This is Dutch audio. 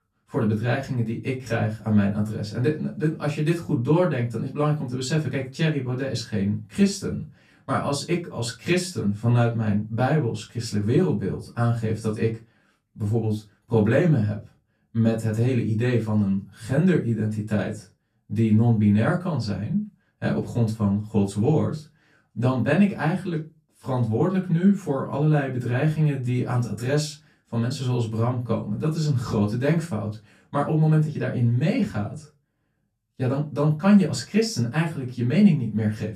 voor de bedreigingen die ik krijg aan mijn adres. En dit, dit, als je dit goed doordenkt, dan is het belangrijk om te beseffen. Kijk, Thierry Baudet is geen christen. Maar als ik als christen vanuit mijn Bijbels christelijk wereldbeeld aangeef dat ik bijvoorbeeld problemen heb met het hele idee van een genderidentiteit die non-binair kan zijn, hè, op grond van Gods woord, dan ben ik eigenlijk. Verantwoordelijk nu voor allerlei bedreigingen die aan het adres van mensen zoals Bram komen. Dat is een grote denkfout. Maar op het moment dat je daarin meegaat, ja, dan, dan kan je als christen eigenlijk je mening niet meer